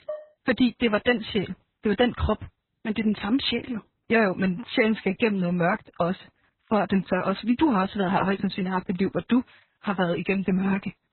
Fordi det var den sjæl. Det var den krop. Men det er den samme sjæl jo. Jo, jo, men sjælen skal igennem noget mørkt også. For den så også. Vi, du har også været her, højst sandsynligt haft et liv, hvor du har været igennem det mørke.